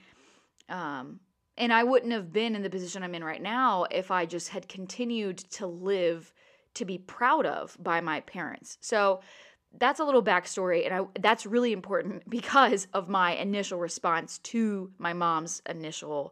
Um, and I wouldn't have been in the position I'm in right now if I just had continued to live to be proud of by my parents. So that's a little backstory and I, that's really important because of my initial response to my mom's initial